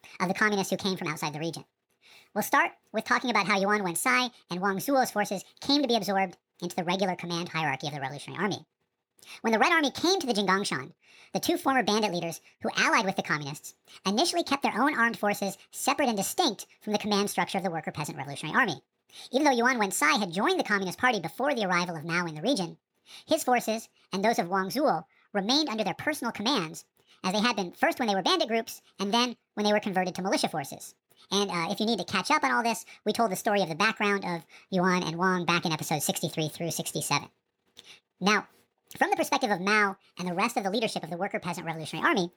of the communists who came from outside the region we'll start with talking about how yuan wen and wang zuo's forces came to be absorbed into the regular command hierarchy of the revolutionary army when the red army came to the jinggangshan the two former bandit leaders who allied with the communists initially kept their own armed forces separate and distinct from the command structure of the worker peasant revolutionary army even though yuan wen sai had joined the communist party before the arrival of mao in the region his forces and those of wang zuo remained under their personal commands as they had been first when they were bandit groups and then when they were converted to militia forces and uh, if you need to catch up on all this, we told the story of the background of Yuan and Wang back in episodes 63 through 67. Now, from the perspective of Mao and the rest of the leadership of the Worker Peasant Revolutionary Army,